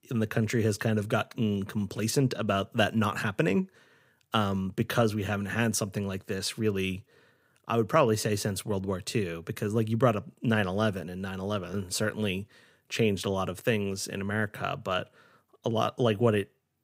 in the country has kind of gotten complacent about that not happening. Um, because we haven't had something like this really, I would probably say since World War II because like you brought up 9/11 and 9/11 certainly changed a lot of things in America but a lot like what it